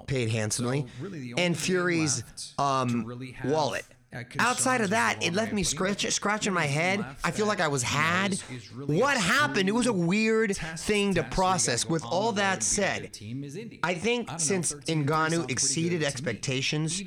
paid handsomely, and Fury's um, wallet. Outside of that, it left me scratch, scratching my head. I feel like I was had. What happened? It was a weird thing to process. With all that said, I think since Nganu exceeded expectations,